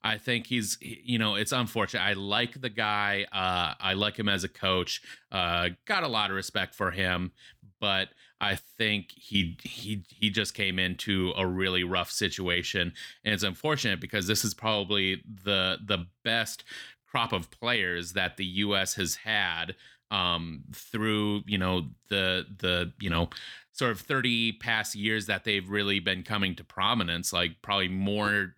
I think he's you know it's unfortunate. I like the guy. Uh, I like him as a coach. Uh, got a lot of respect for him, but. I think he he he just came into a really rough situation and it's unfortunate because this is probably the the best crop of players that the US has had um through, you know, the the you know sort of thirty past years that they've really been coming to prominence, like probably more